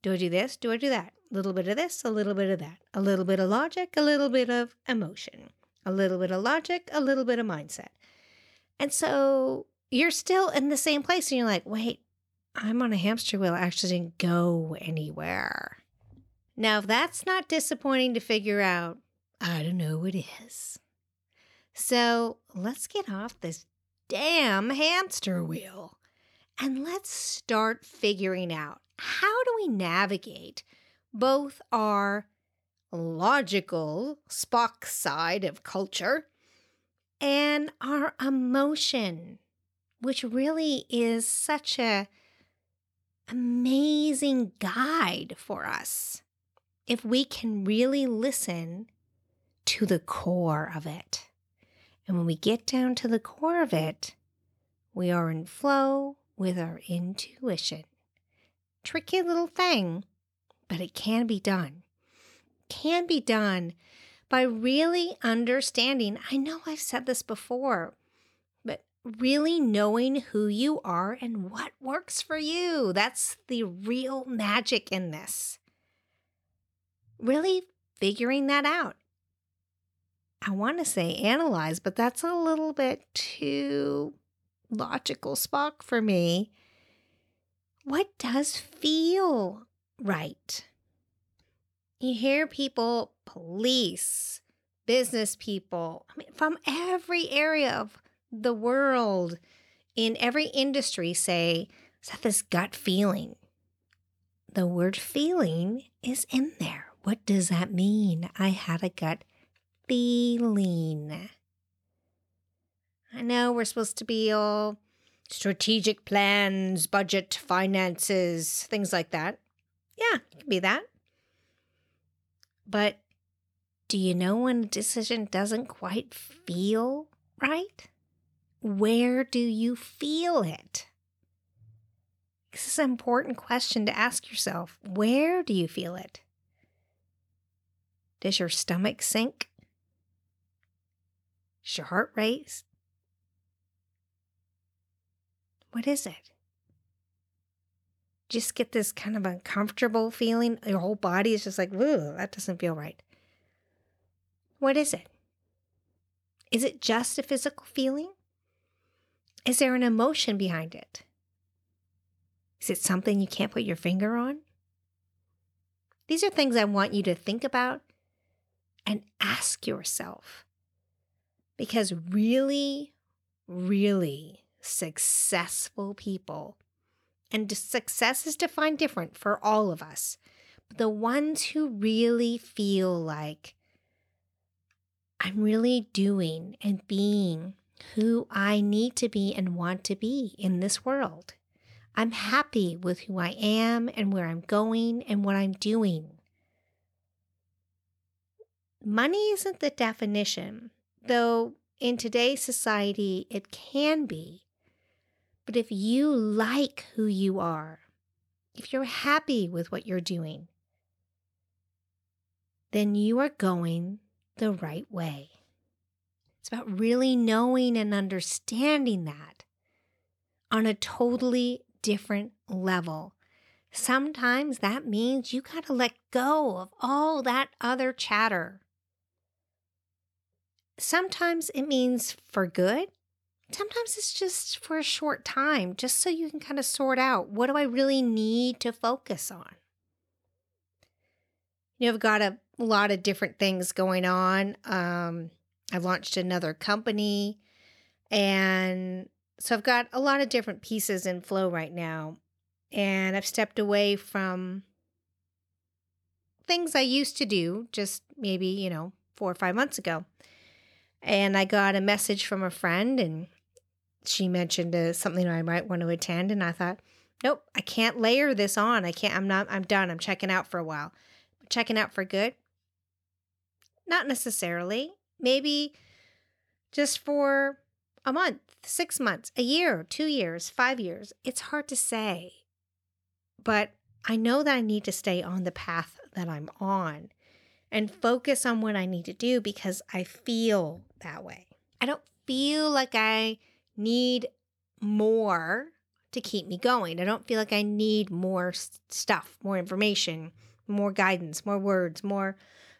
do i do this do i do that a little bit of this a little bit of that a little bit of logic a little bit of emotion a little bit of logic a little bit of mindset and so you're still in the same place and you're like wait i'm on a hamster wheel i actually didn't go anywhere now if that's not disappointing to figure out, I don't know what is. So let's get off this damn hamster wheel and let's start figuring out how do we navigate both our logical spock side of culture and our emotion, which really is such a amazing guide for us. If we can really listen to the core of it. And when we get down to the core of it, we are in flow with our intuition. Tricky little thing, but it can be done. Can be done by really understanding. I know I've said this before, but really knowing who you are and what works for you. That's the real magic in this. Really figuring that out, I want to say analyze, but that's a little bit too logical, Spock, for me. What does feel right? You hear people, police, business people—I mean, from every area of the world, in every industry—say that this gut feeling. The word "feeling" is in there. What does that mean? I had a gut feeling. I know we're supposed to be all strategic plans, budget, finances, things like that. Yeah, it could be that. But do you know when a decision doesn't quite feel right? Where do you feel it? This is an important question to ask yourself. Where do you feel it? Does your stomach sink? Is your heart race? What is it? You just get this kind of uncomfortable feeling. Your whole body is just like, whoa, that doesn't feel right. What is it? Is it just a physical feeling? Is there an emotion behind it? Is it something you can't put your finger on? These are things I want you to think about. And ask yourself, because really, really successful people—and success is defined different for all of us—the ones who really feel like I'm really doing and being who I need to be and want to be in this world. I'm happy with who I am and where I'm going and what I'm doing. Money isn't the definition, though in today's society it can be. But if you like who you are, if you're happy with what you're doing, then you are going the right way. It's about really knowing and understanding that on a totally different level. Sometimes that means you gotta let go of all that other chatter. Sometimes it means for good. Sometimes it's just for a short time, just so you can kind of sort out what do I really need to focus on? You know, I've got a lot of different things going on. Um, I've launched another company. And so I've got a lot of different pieces in flow right now. And I've stepped away from things I used to do just maybe, you know, four or five months ago and i got a message from a friend and she mentioned uh, something that i might want to attend and i thought nope i can't layer this on i can't i'm not i'm done i'm checking out for a while checking out for good not necessarily maybe just for a month 6 months a year 2 years 5 years it's hard to say but i know that i need to stay on the path that i'm on and focus on what i need to do because i feel that way. i don't feel like i need more to keep me going. i don't feel like i need more stuff, more information, more guidance, more words, more